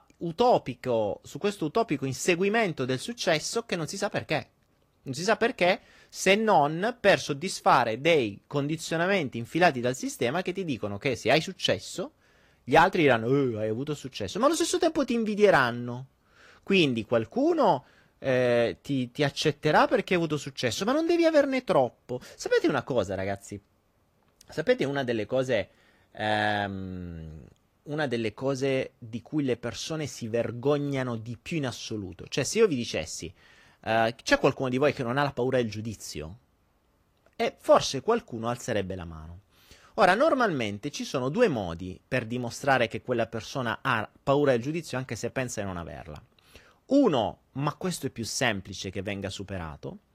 utopico su questo utopico inseguimento del successo che non si sa perché non si sa perché se non per soddisfare dei condizionamenti infilati dal sistema che ti dicono che se hai successo gli altri diranno, eh, oh, hai avuto successo, ma allo stesso tempo ti invidieranno. Quindi qualcuno eh, ti, ti accetterà perché hai avuto successo, ma non devi averne troppo. Sapete una cosa, ragazzi? Sapete una delle cose, ehm, una delle cose di cui le persone si vergognano di più in assoluto? Cioè, se io vi dicessi, eh, c'è qualcuno di voi che non ha la paura del giudizio? E eh, forse qualcuno alzerebbe la mano. Ora, normalmente ci sono due modi per dimostrare che quella persona ha paura del giudizio, anche se pensa di non averla. Uno, ma questo è più semplice che venga superato,